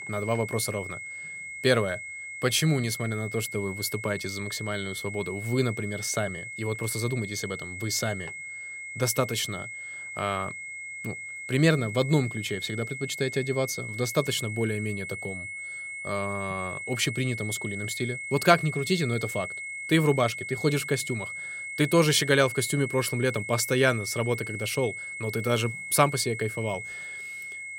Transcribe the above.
на два вопроса ровно. Первое. Почему, несмотря на то, что вы выступаете за максимальную свободу, вы, например, сами, и вот просто задумайтесь об этом, вы сами достаточно, э, ну, примерно в одном ключе всегда предпочитаете одеваться, в достаточно более-менее таком э, общепринятом маскулинном стиле. Вот как не крутите, но это факт. Ты в рубашке, ты ходишь в костюмах, ты тоже щеголял в костюме прошлым летом постоянно с работы, когда шел, но ты даже сам по себе кайфовал.